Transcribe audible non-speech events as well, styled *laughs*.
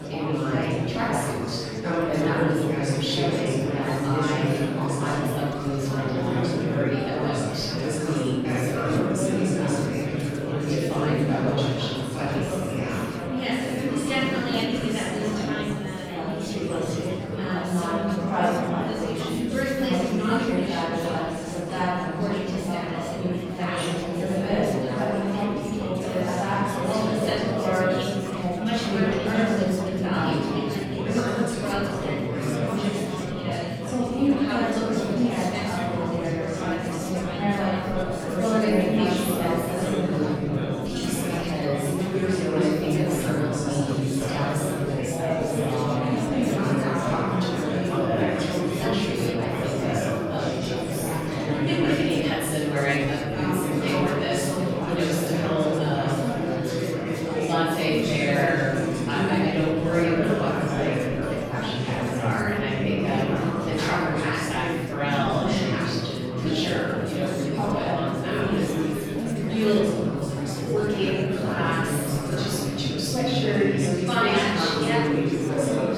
in my tracksuit, then that was a way of showing that I, I was of a place where I didn't need to worry about being so um, defined by what traditional status symbols. Yes, definitely. I think that that was a time uh, in history when uh, some, the, it's the birthplace of non traditional values according to status and in fashion in society and how we would communicate those. All of a sudden, there became much more of an interest in the values behind things rather than just the, uh, you know, how it looks or the expense that goes into the products that define our identities. Well, and I think the expense is a really important piece because, you know, when I think of, some of the status symbols that we saw, you know, in that like turn of the turn of the century, I think of UGG boots. You know, I remember *laughs* Kate Hudson wearing UGG boots, and they were this, you know, symbol of laissez faire. I, I, I don't worry about what the like perfect fashion trends are, and I think of the trucker hat that Pharrell and Ashton Kutcher, you know, really put on the map as these real working class the juicy couture sweatshirt you know these Von things Dutch yeah